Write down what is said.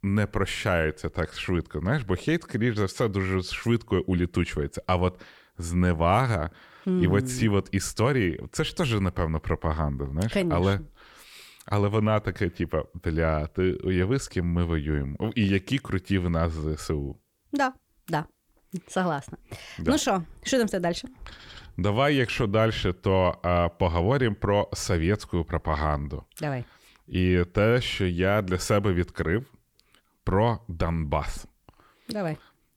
не прощається так швидко. Знаєш? Бо хейт, скоріш за все, дуже швидко улітучується. А от Зневага. Mm-hmm. І оці от історії це ж теж, напевно, пропаганда, знаєш? Але, але вона така, типа, для ти уяви, з ким ми воюємо. І які круті в нас ЗСУ. Так, да. Да. согласна. Да. Ну що, що там все далі? Давай, якщо далі, то поговоримо про совєтську пропаганду. Давай. І те, що я для себе відкрив, про Донбас. Давай.